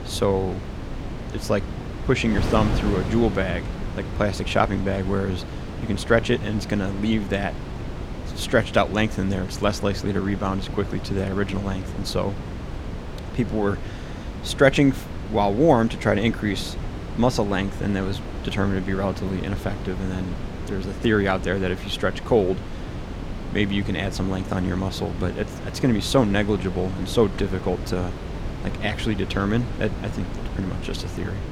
So it's like pushing your thumb through a jewel bag, like a plastic shopping bag, whereas you can stretch it and it's going to leave that stretched out length in there. It's less likely to rebound as quickly to that original length. And so people were stretching while warm to try to increase muscle length and that was determined to be relatively ineffective and then there's a theory out there that if you stretch cold maybe you can add some length on your muscle but it's it's going to be so negligible and so difficult to like actually determine that I think that's pretty much just a theory